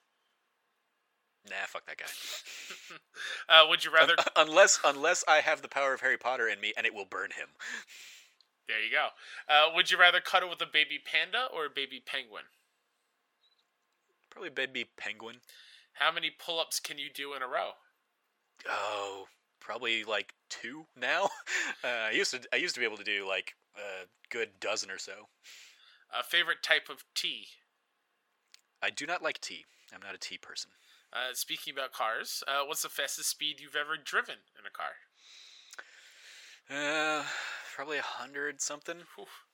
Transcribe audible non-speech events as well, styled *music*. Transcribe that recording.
nah fuck that guy *laughs* uh, would you rather um, uh, unless unless i have the power of harry potter in me and it will burn him *laughs* there you go uh, would you rather cut it with a baby panda or a baby penguin probably baby penguin. how many pull-ups can you do in a row oh probably like two now uh, i used to i used to be able to do like a good dozen or so a favorite type of tea i do not like tea i'm not a tea person. Uh, speaking about cars, uh, what's the fastest speed you've ever driven in a car? Uh, probably hundred something. I, don't know.